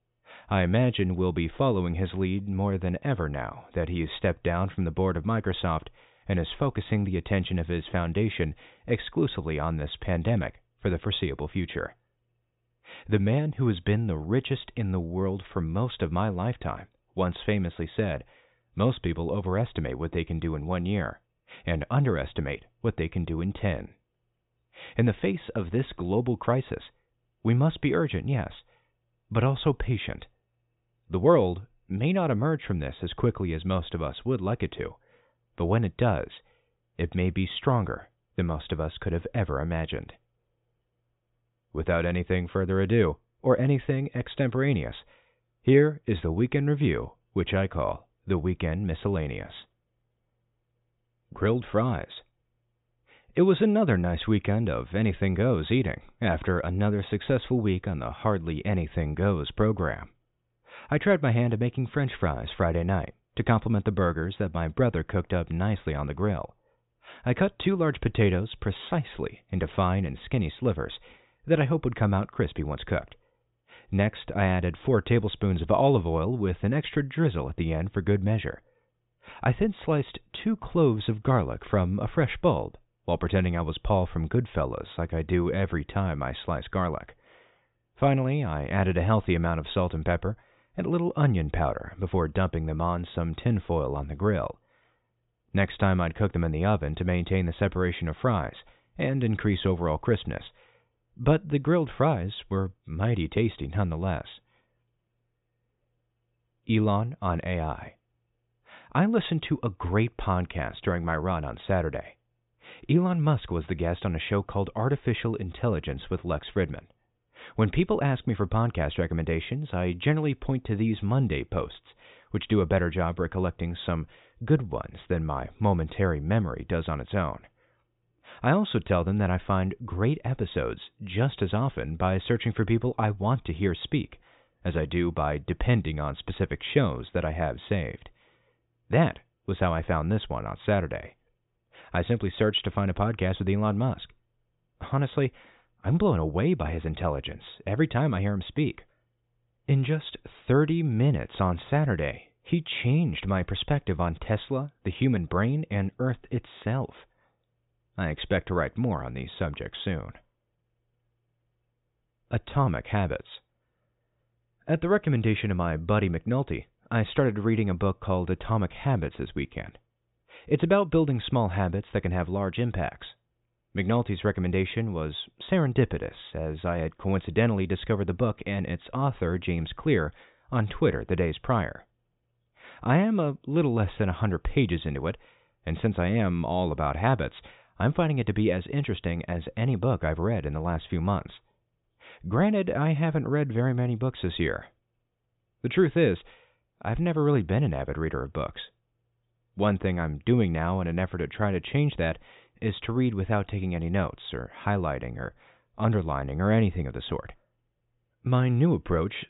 I imagine we'll be following his lead more than ever now that he has stepped down from the board of Microsoft and is focusing the attention of his foundation exclusively on this pandemic for the foreseeable future. The man who has been the richest in the world for most of my lifetime once famously said, Most people overestimate what they can do in one year. And underestimate what they can do in ten. In the face of this global crisis, we must be urgent, yes, but also patient. The world may not emerge from this as quickly as most of us would like it to, but when it does, it may be stronger than most of us could have ever imagined. Without anything further ado, or anything extemporaneous, here is the weekend review which I call the weekend miscellaneous. Grilled Fries It was another nice weekend of Anything Goes eating after another successful week on the hardly Anything Goes program. I tried my hand at making french fries Friday night to compliment the burgers that my brother cooked up nicely on the grill. I cut two large potatoes precisely into fine and skinny slivers that I hoped would come out crispy once cooked. Next I added four tablespoons of olive oil with an extra drizzle at the end for good measure. I then sliced two cloves of garlic from a fresh bulb while pretending I was Paul from Goodfellas like I do every time I slice garlic. Finally, I added a healthy amount of salt and pepper and a little onion powder before dumping them on some tinfoil on the grill. Next time, I'd cook them in the oven to maintain the separation of fries and increase overall crispness. But the grilled fries were mighty tasty nonetheless. Elon on AI. I listened to a great podcast during my run on Saturday. Elon Musk was the guest on a show called Artificial Intelligence with Lex Fridman. When people ask me for podcast recommendations, I generally point to these Monday posts, which do a better job recollecting some good ones than my momentary memory does on its own. I also tell them that I find great episodes just as often by searching for people I want to hear speak as I do by depending on specific shows that I have saved. That was how I found this one on Saturday. I simply searched to find a podcast with Elon Musk. Honestly, I'm blown away by his intelligence every time I hear him speak. In just 30 minutes on Saturday, he changed my perspective on Tesla, the human brain, and Earth itself. I expect to write more on these subjects soon. Atomic Habits. At the recommendation of my buddy McNulty, I started reading a book called Atomic Habits This Weekend. It's about building small habits that can have large impacts. McNulty's recommendation was serendipitous, as I had coincidentally discovered the book and its author, James Clear, on Twitter the days prior. I am a little less than a hundred pages into it, and since I am all about habits, I'm finding it to be as interesting as any book I've read in the last few months. Granted, I haven't read very many books this year. The truth is I've never really been an avid reader of books. One thing I'm doing now in an effort to try to change that is to read without taking any notes or highlighting or underlining or anything of the sort. My new approach